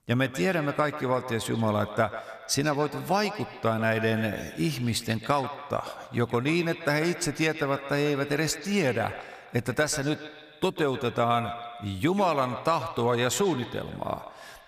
Ja me tiedämme kaikki, valtias Jumala, että sinä voit vaikuttaa näiden ihmisten kautta, joko niin, että he itse tietävät tai he eivät edes tiedä, että tässä nyt Toteutetaan Jumalan tahtoa ja suunnitelmaa.